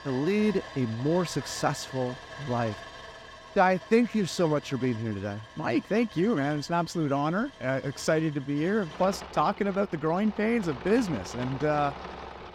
to lead a more successful life. Die, thank you so much for being here today. Mike, thank you, man. It's an absolute honor. Uh, excited to be here and plus talking about the growing pains of business and uh